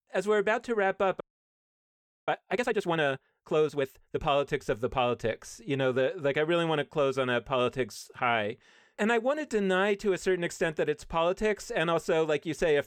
As we're about to wrap up, I I guess I just want to close with the politics of the politics. You know, the like I really want to close on a politics high and i want to deny to a certain extent that it's politics and also like you say